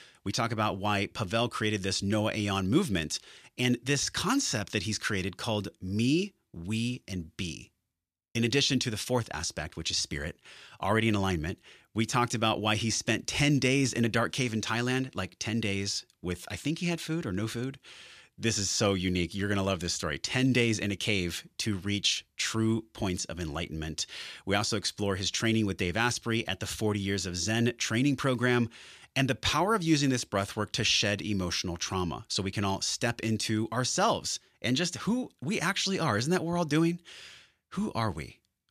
We talk about why Pavel created this Noah Aeon movement and this concept that he's created called me, we, and be. In addition to the fourth aspect, which is spirit, already in alignment, we talked about why he spent 10 days in a dark cave in Thailand, like 10 days with, I think he had food or no food. This is so unique. You're gonna love this story. 10 days in a cave to reach true points of enlightenment. We also explore his training with Dave Asprey at the 40 Years of Zen training program and the power of using this breathwork to shed emotional trauma so we can all step into ourselves and just who we actually are. Isn't that what we're all doing? Who are we?